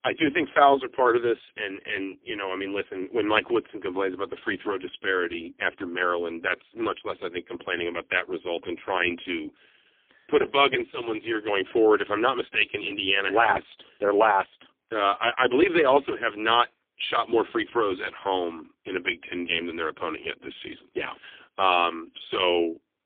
I do think fouls are part of this. And, and, you know, I mean, listen, when Mike Woodson complains about the free throw disparity after Maryland, that's much less, I think, complaining about that result and trying to put a bug in someone's ear going forward. If I'm not mistaken, Indiana last, has. Last. Their last. Uh, I, I believe they also have not shot more free throws at home in a Big Ten game than their opponent yet this season. Yeah. Um, so, uh, uh,